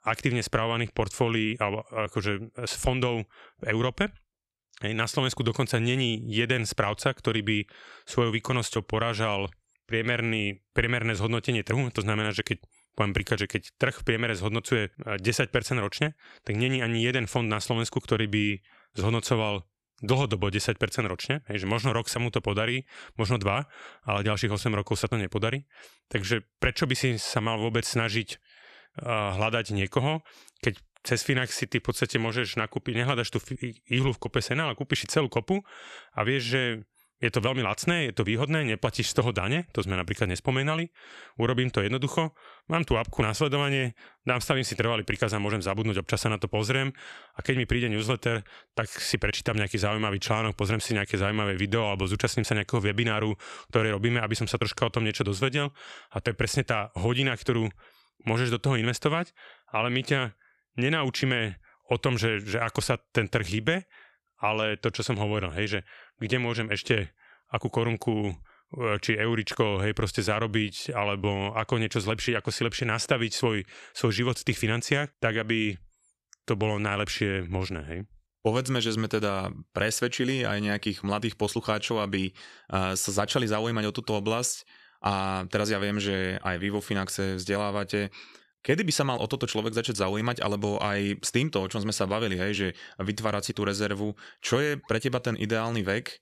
aktívne správaných portfólií a akože s fondov v Európe. Na Slovensku dokonca není jeden správca, ktorý by svojou výkonnosťou poražal priemerný, priemerné zhodnotenie trhu, to znamená, že keď poviem príklad, že keď trh v priemere zhodnocuje 10% ročne, tak není ani jeden fond na Slovensku, ktorý by zhodnocoval dlhodobo 10% ročne, hej, že možno rok sa mu to podarí, možno dva, ale ďalších 8 rokov sa to nepodarí. Takže prečo by si sa mal vôbec snažiť uh, hľadať niekoho, keď cez Finax si ty v podstate môžeš nakúpiť, nehľadaš tú ihlu v kope sena, ale kúpiš si celú kopu a vieš, že je to veľmi lacné, je to výhodné, neplatíš z toho dane, to sme napríklad nespomenali. Urobím to jednoducho, mám tu apku na sledovanie, dám stavím si trvalý príkaz a môžem zabudnúť, občas sa na to pozriem a keď mi príde newsletter, tak si prečítam nejaký zaujímavý článok, pozriem si nejaké zaujímavé video alebo zúčastním sa nejakého webináru, ktoré robíme, aby som sa troška o tom niečo dozvedel a to je presne tá hodina, ktorú môžeš do toho investovať, ale my ťa nenaučíme o tom, že, že ako sa ten trh hýbe, ale to, čo som hovoril, hej, že kde môžem ešte akú korunku či euričko, hej, proste zarobiť, alebo ako niečo zlepšiť, ako si lepšie nastaviť svoj, svoj život v tých financiách, tak aby to bolo najlepšie možné, hej. Povedzme, že sme teda presvedčili aj nejakých mladých poslucháčov, aby sa začali zaujímať o túto oblasť a teraz ja viem, že aj vy vo Finaxe vzdelávate. Kedy by sa mal o toto človek začať zaujímať, alebo aj s týmto, o čom sme sa bavili, hej, že vytvárať si tú rezervu, čo je pre teba ten ideálny vek,